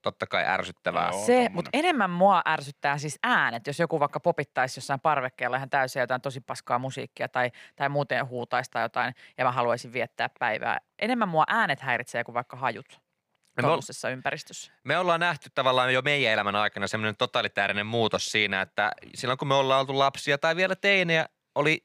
totta kai ärsyttävää. Se, mutta enemmän mua ärsyttää siis äänet. Jos joku vaikka popittaisi jossain parvekkeella ihan täysin jotain tosi paskaa musiikkia tai, tai muuten huutaista jotain ja mä haluaisin viettää päivää. Enemmän mua äänet häiritsee kuin vaikka hajut. Me, me o- ympäristössä. me ollaan nähty tavallaan jo meidän elämän aikana semmoinen muutos siinä, että silloin kun me ollaan oltu lapsia tai vielä teiniä, oli